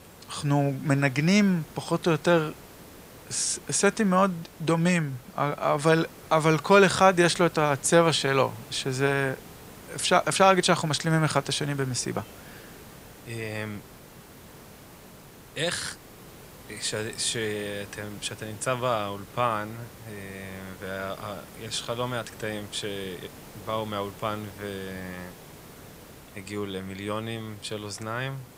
אנחנו מנגנים פחות או יותר סטים מאוד דומים, אבל... אבל כל אחד יש לו את הצבע שלו, שזה... אפשר להגיד שאנחנו משלימים אחד את השני במסיבה. איך שאתה נמצא באולפן, ויש לך לא מעט קטעים שבאו מהאולפן והגיעו למיליונים של אוזניים,